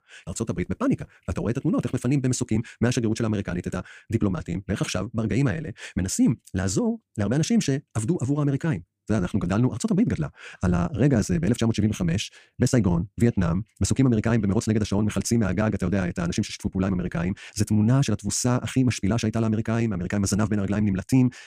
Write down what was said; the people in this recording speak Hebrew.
ארצות הברית בפאניקה, ואתה רואה את התמונות, איך מפנים במסוקים מהשגרירות של האמריקנית את הדיפלומטים, ואיך עכשיו, ברגעים האלה, מנסים לעזור להרבה אנשים שעבדו עבור האמריקאים. אתה יודע, אנחנו גדלנו, ארצות הברית גדלה, על הרגע הזה ב-1975, בסייגון, וייטנאם, מסוקים אמריקאים במרוץ נגד השעון מחלצים מהגג, אתה יודע, את האנשים ששיתפו פעולה עם אמריקאים. זו תמונה של התבוסה הכי משפילה שהייתה לאמריקאים. האמריקאים, הזנב בין הרגליים נמלטים,